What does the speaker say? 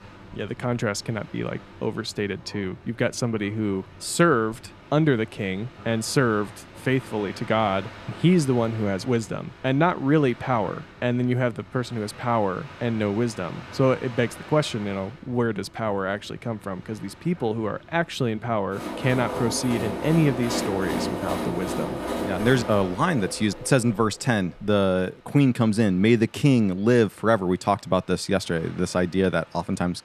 Yeah, the contrast cannot be like overstated too. You've got somebody who served under the king and served faithfully to God, and he's the one who has wisdom and not really power. And then you have the person who has power and no wisdom. So it begs the question, you know, where does power actually come from because these people who are actually in power cannot proceed in any of these stories without the wisdom. Yeah. And there's a line that's used. It says in verse 10, the queen comes in, may the king live forever. We talked about this yesterday, this idea that oftentimes